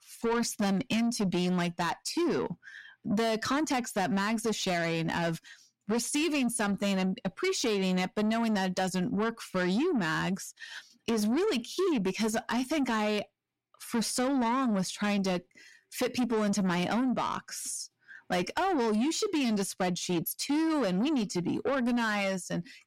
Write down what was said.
force them into being like that too. The context that Mags is sharing of receiving something and appreciating it, but knowing that it doesn't work for you, Mags, is really key because I think I, for so long, was trying to fit people into my own box. Like, oh, well, you should be into spreadsheets too. And we need to be organized and